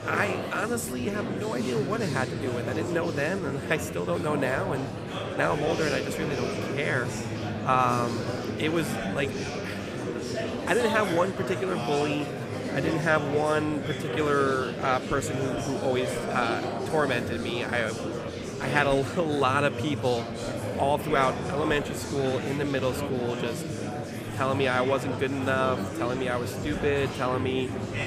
I honestly have no idea what it had to do with. I didn't know then and I still don't know now, and now I'm older and I just really don't care. Um, it was like I didn't have one particular bully. I didn't have one particular uh person who who always uh tormented me i I had a, a lot of people all throughout elementary school in the middle school just telling me I wasn't good enough, telling me I was stupid, telling me